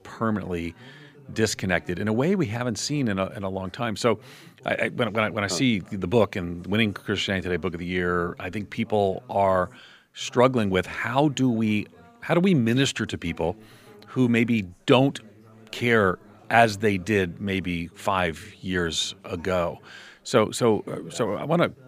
permanently, disconnected in a way we haven't seen in a, in a long time. So, I, I, when, when I, when I huh. see the book and winning Christianity Today Book of the Year, I think people are struggling with how do we how do we minister to people who maybe don't care as they did maybe five years ago. So, so, uh, yeah. so I want to